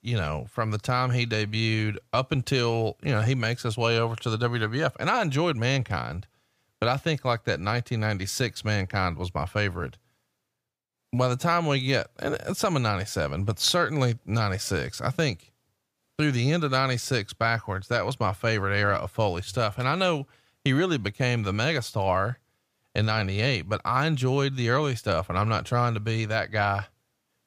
you know from the time he debuted up until you know he makes his way over to the wwf and i enjoyed mankind but i think like that 1996 mankind was my favorite by the time we get some of 97 but certainly 96 i think through the end of 96 backwards that was my favorite era of foley stuff and i know he really became the megastar in 98 but i enjoyed the early stuff and i'm not trying to be that guy